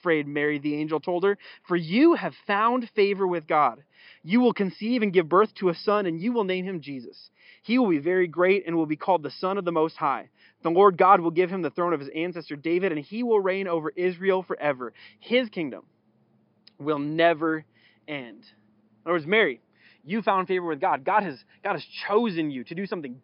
mary the angel told her for you have found favor with god you will conceive and give birth to a son and you will name him jesus he will be very great and will be called the son of the most high the lord god will give him the throne of his ancestor david and he will reign over israel forever his kingdom will never end in other words mary you found favor with God. God has, God has chosen you to do something